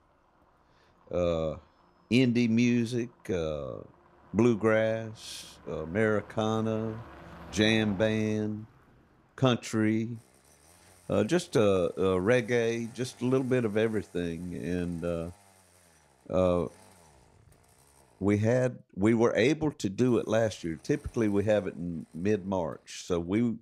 uh, uh, indie music uh, bluegrass americana jam band country uh, just a uh, uh, reggae just a little bit of everything and uh, uh we had we were able to do it last year. Typically, we have it in mid March, so we